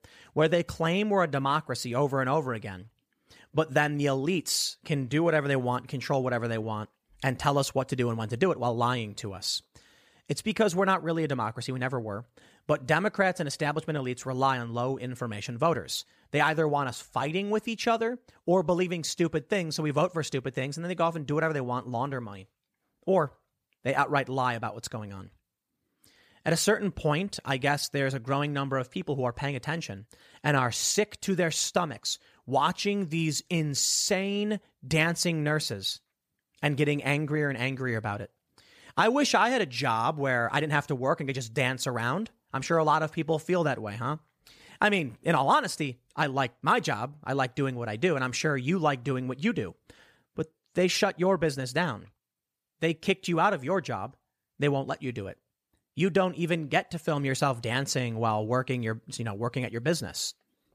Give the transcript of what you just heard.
where they claim we're a democracy over and over again. But then the elites can do whatever they want, control whatever they want, and tell us what to do and when to do it while lying to us. It's because we're not really a democracy. We never were. But Democrats and establishment elites rely on low information voters. They either want us fighting with each other or believing stupid things. So we vote for stupid things and then they go off and do whatever they want launder money. Or they outright lie about what's going on. At a certain point, I guess there's a growing number of people who are paying attention and are sick to their stomachs watching these insane dancing nurses and getting angrier and angrier about it. I wish I had a job where I didn't have to work and could just dance around. I'm sure a lot of people feel that way, huh? I mean, in all honesty, I like my job. I like doing what I do, and I'm sure you like doing what you do. But they shut your business down. They kicked you out of your job. They won't let you do it. You don't even get to film yourself dancing while working your, you know, working at your business.